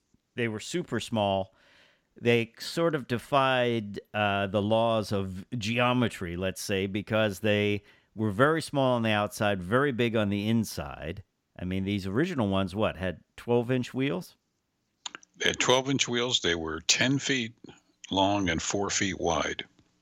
They were super small, they sort of defied uh, the laws of geometry, let's say, because they were very small on the outside, very big on the inside. I mean, these original ones—what had twelve-inch wheels? They had twelve-inch wheels. They were ten feet long and four feet wide.